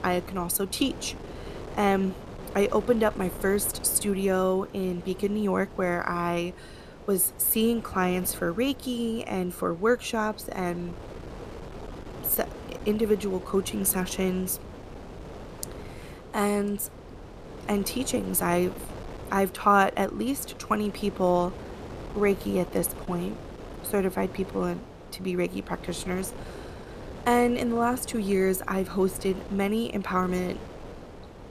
i can also teach and um, i opened up my first studio in beacon new york where i was seeing clients for reiki and for workshops and se- individual coaching sessions and and teachings i've i've taught at least 20 people reiki at this point Certified people in, to be Reiki practitioners. And in the last two years, I've hosted many empowerment